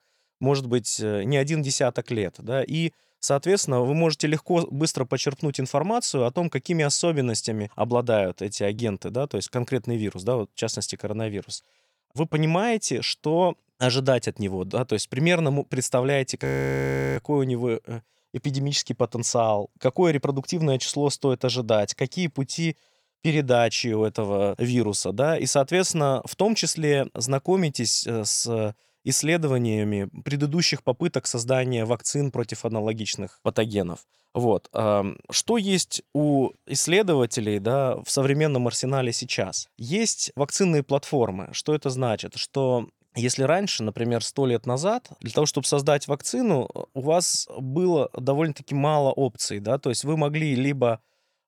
может быть, не один десяток лет, да, и Соответственно, вы можете легко, быстро почерпнуть информацию о том, какими особенностями обладают эти агенты, да, то есть конкретный вирус, да, вот в частности коронавирус. Вы понимаете, что ожидать от него, да, то есть примерно, представляете, какой у него эпидемический потенциал, какое репродуктивное число стоит ожидать, какие пути передачи у этого вируса, да, и, соответственно, в том числе, знакомитесь с исследованиями предыдущих попыток создания вакцин против аналогичных патогенов. Вот. Что есть у исследователей да, в современном арсенале сейчас? Есть вакцинные платформы. Что это значит? Что если раньше, например, 100 лет назад, для того, чтобы создать вакцину, у вас было довольно-таки мало опций. Да? То есть вы могли либо